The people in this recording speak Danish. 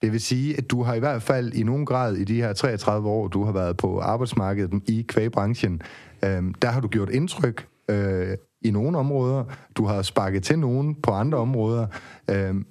Det vil sige, at du har i hvert fald i nogen grad i de her 33 år, du har været på arbejdsmarkedet i kvægbranchen, øh, der har du gjort indtryk øh, i nogle områder, du har sparket til nogen på andre områder,